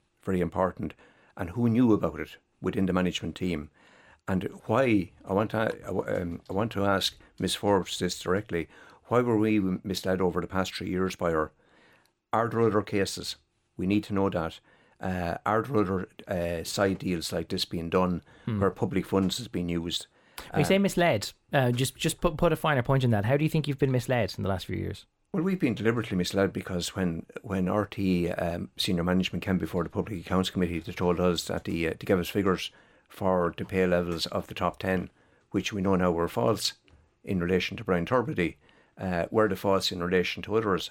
Very important. And who knew about it within the management team? And why, I want to, I, um, I want to ask Miss Forbes this directly, why were we misled over the past three years by her? Are there other cases? We need to know that. Uh, are there other uh, side deals like this being done hmm. where public funds has been used? Uh, you say misled. Uh, just, just put put a finer point in that. How do you think you've been misled in the last few years? Well, we've been deliberately misled because when, when RT um, senior management came before the Public Accounts Committee, they told us that to the, uh, give us figures for the pay levels of the top 10, which we know now were false in relation to Brian Turbady. Uh, were the false in relation to others?